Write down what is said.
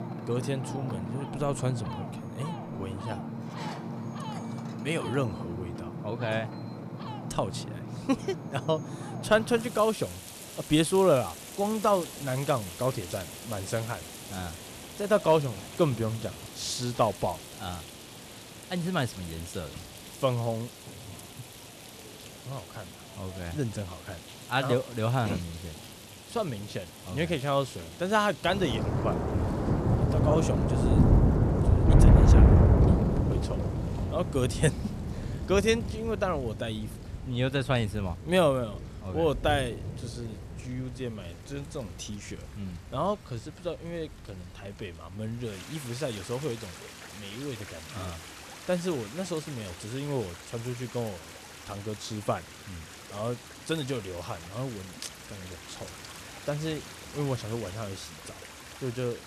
隔天出门就是不知道穿什么，看，哎、欸，闻一下，没有任何味道，OK。套起来，然后穿穿去高雄啊！别说了啦，光到南港高铁站满身汗啊，再到高雄更不用讲，湿到爆啊！哎、啊，你是买什么颜色的？粉红，哎、欸，很好看的、啊。OK，认真好看啊！流流汗很明显 ，算明显，okay. 你也可以看到水，但是它干的也很快。嗯，啊、到高雄就是就是一整天下来，哎、欸，不会臭。然后隔天。隔天，因为当然我带衣服，你又再穿一次吗？没有没有，okay. 我带就是 GU 这买，就是这种 T 恤，嗯，然后可是不知道，因为可能台北嘛闷热，衣服晒有时候会有一种霉味的感觉、啊，但是我那时候是没有，只是因为我穿出去跟我堂哥吃饭，嗯，然后真的就流汗，然后闻感觉有点臭，但是因为我想说晚上要洗澡，所以我就